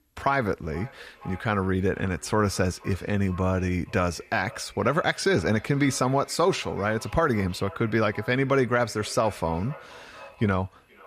privately. And you kind of read it, and it sort of says, if anybody does X, whatever X is, and it can be somewhat social, right? It's a party game. So it could be like, if anybody grabs their cell phone, you know,